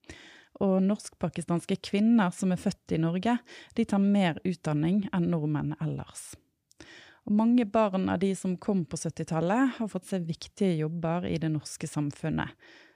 Og norskpakistanske kvinner som er født i Norge, de tar mer utdanning enn nordmenn ellers. Og mange barn av de som kom på 70-tallet, har fått seg viktige jobber i det norske samfunnet.